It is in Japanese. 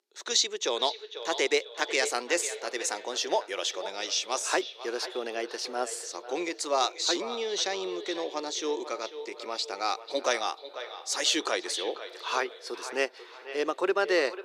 副支部長の舘部拓也さんです。立部さん、今週もよろしくお願いします。はい、よろしくお願いいたします。さ、今月は新入社員向けのお話を伺ってきましたが、はい、今回が最終回ですよ。はい、そうですね。えー、ま、これまで